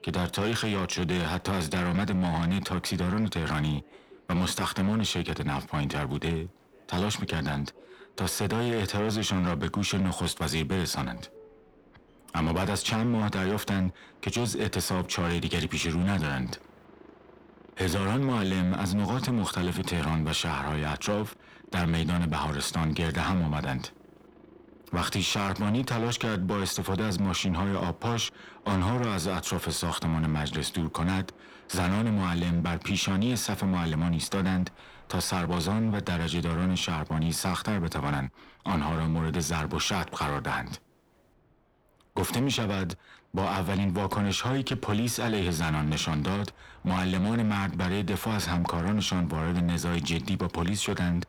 که در تاریخ یاد شده حتی از درآمد ماهانه تاکسیداران تهرانی و مستخدمان شرکت نفت پایین بوده تلاش میکردند تا صدای اعتراضشان را به گوش نخست وزیر برسانند. اما بعد از چند ماه دریافتند که جز اعتصاب چاره دیگری پیش رو ندارند. هزاران معلم از نقاط مختلف تهران و شهرهای اطراف در میدان بهارستان گرد هم آمدند. وقتی شهربانی تلاش کرد با استفاده از ماشینهای های آپاش آنها را از اطراف ساختمان مجلس دور کند، زنان معلم بر پیشانی صف معلمان ایستادند تا سربازان و درجه داران شهربانی سختتر بتوانند آنها را مورد ضرب و شتم قرار دهند. گفته می شود با اولین واکنش هایی که پلیس علیه زنان نشان داد، معلمان مرد برای دفاع از همکارانشان وارد نزاع جدی با پلیس شدند